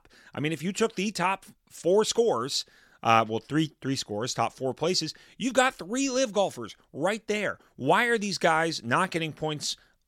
i mean if you took the top four scores uh, well three three scores top four places you've got three live golfers right there why are these guys not getting points